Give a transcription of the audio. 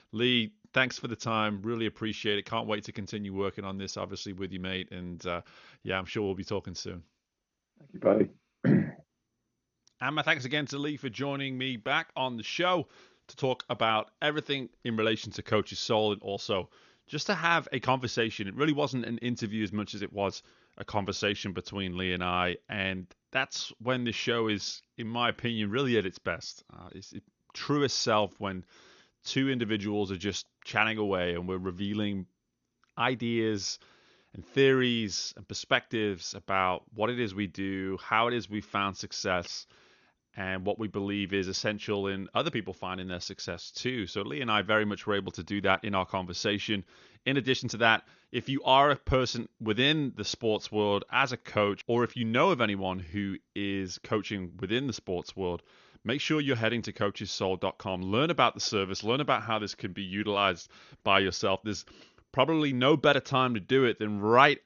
lee thanks for the time really appreciate it can't wait to continue working on this obviously with you mate and uh yeah i'm sure we'll be talking soon thank you buddy And my thanks again to Lee for joining me back on the show to talk about everything in relation to Coach's Soul and also just to have a conversation. It really wasn't an interview as much as it was a conversation between Lee and I. And that's when the show is, in my opinion, really at its best. Uh, it's the truest self when two individuals are just chatting away and we're revealing ideas and theories and perspectives about what it is we do, how it is we found success. And what we believe is essential in other people finding their success too. So Lee and I very much were able to do that in our conversation. In addition to that, if you are a person within the sports world as a coach, or if you know of anyone who is coaching within the sports world, make sure you're heading to CoachesSoul.com. Learn about the service, learn about how this can be utilized by yourself. There's probably no better time to do it than right